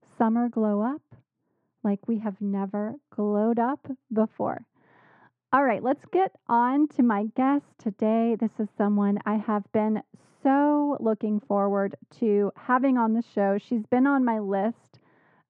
summer glow up like we have never glowed up before. All right, let's get on to my guest today. This is someone I have been so looking forward to having on the show. She's been on my list